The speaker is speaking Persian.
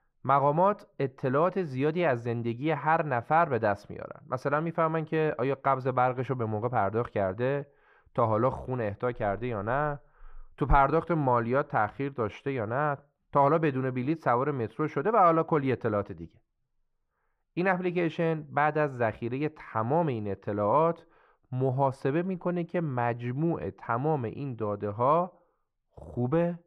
مقامات اطلاعات زیادی از زندگی هر نفر به دست میارن مثلا میفهمن که آیا قبض برقش به موقع پرداخت کرده تا حالا خون اهدا کرده یا نه تو پرداخت مالیات تاخیر داشته یا نه تا حالا بدون بلیط سوار مترو شده و حالا کلی اطلاعات دیگه این اپلیکیشن بعد از ذخیره تمام این اطلاعات محاسبه میکنه که مجموع تمام این داده ها خوبه